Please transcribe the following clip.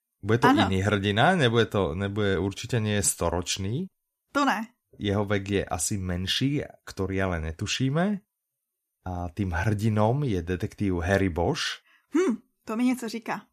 Bude to jiný hrdina, nebude to nebude, určitě ne Storočný? To ne. Jeho vek je asi menší, který ale netušíme a tým hrdinom je detektivu Harry Bosch. Hm, to mi něco říká.